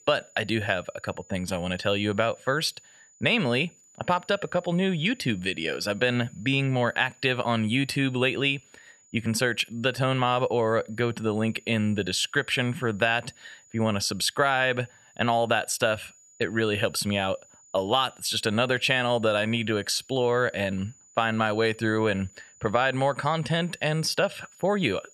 But I do have a couple things I want to tell you about first. Namely, I popped up a couple new YouTube videos. I've been being more active on YouTube lately. You can search The Tone Mob or go to the link in the description for that. If you want to subscribe and all that stuff, it really helps me out a lot. It's just another channel that I need to explore and Find my way through and provide more content and stuff for you.